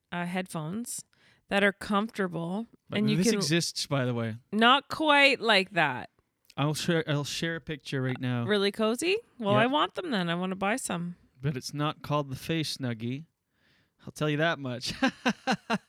uh, headphones that are comfortable, I and mean, you this can. This exists, by the way. Not quite like that. I'll share. I'll share a picture right now. Really cozy. Well, yeah. I want them then. I want to buy some. But it's not called the Face Snuggie. I'll tell you that much.